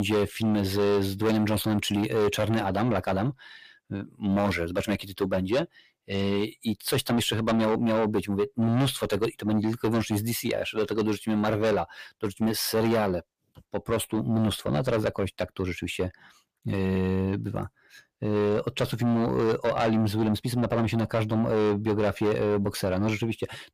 filmy z, z Dwaynem Johnsonem, czyli Czarny Adam, Black Adam. Może, zobaczmy jaki tytuł będzie. I coś tam jeszcze chyba miało, miało być, mówię. Mnóstwo tego, i to będzie tylko i wyłącznie z DC. A jeszcze do tego dorzucimy Marvela, dorzucimy seriale po prostu mnóstwo, no a teraz jakoś tak to rzeczywiście bywa od czasu filmu o Alim z Willem Smithem napalamy się na każdą biografię boksera. no rzeczywiście